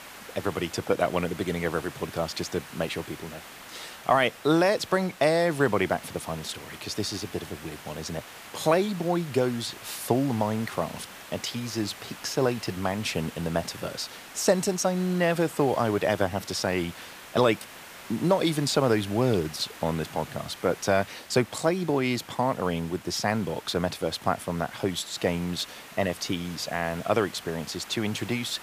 Everybody, to put that one at the beginning of every podcast just to make sure people know. All right, let's bring everybody back for the final story because this is a bit of a weird one, isn't it? Playboy goes full Minecraft, a teaser's pixelated mansion in the metaverse. Sentence I never thought I would ever have to say. Like, not even some of those words on this podcast but uh, so Playboy is partnering with the Sandbox a metaverse platform that hosts games NFTs and other experiences to introduce